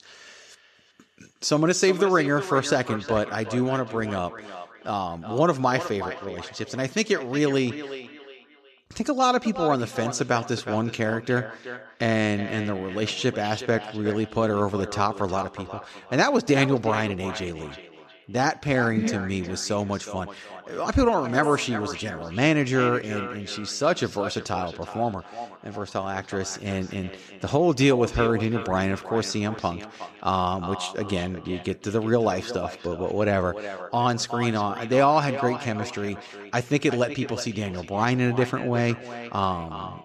So I'm gonna save the ringer for a second, but I do want to bring up um, one of my favorite relationships, and I think it really I think a lot of people were on the fence about this one character and, and the relationship aspect really put her over the top for a lot of people. And that was Daniel Bryan and AJ Lee. That pairing mm-hmm. to me was so much fun. A lot of people don't yes. remember she was a general manager and, and she's such a versatile performer and versatile actress. And, and the whole deal with her and Daniel Bryan, of course, CM Punk, um, which again, you get to the real life stuff, but, but whatever on screen, they all had great chemistry. I think it let people see Daniel Bryan in a different way. Um,